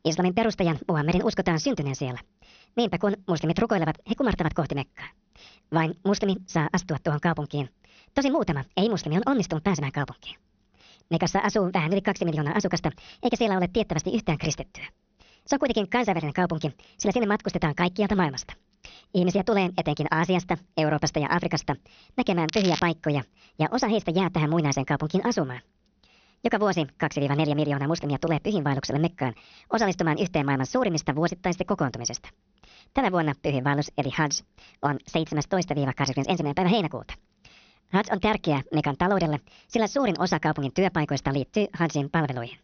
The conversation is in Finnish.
Islamin perustajan Muhammedin uskotaan syntyneen siellä. Niinpä kun muslimit rukoilevat, he kumartavat kohti Mekkaa. Vain muslimi saa astua tuohon kaupunkiin. Tosi muutama ei-muslimi on onnistunut pääsemään kaupunkiin. Mekassa asuu vähän yli kaksi miljoonaa asukasta, eikä siellä ole tiettävästi yhtään kristittyä. Se on kuitenkin kansainvälinen kaupunki, sillä sinne matkustetaan kaikkialta maailmasta. Ihmisiä tulee etenkin Aasiasta, Euroopasta ja Afrikasta näkemään pyhiä paikkoja ja osa heistä jää tähän muinaiseen kaupunkiin asumaan. Joka vuosi 2-4 miljoonaa muslimia tulee pyhinvailukselle Mekkaan osallistumaan yhteen maailman suurimmista vuosittaisista kokoontumisesta. Tänä vuonna pyhinvailus eli Hajj on 17-21. päivä heinäkuuta. Hats on tärkeä Mekan taloudelle, sillä suurin osa kaupungin työpaikoista liittyy Hadjin palveluihin.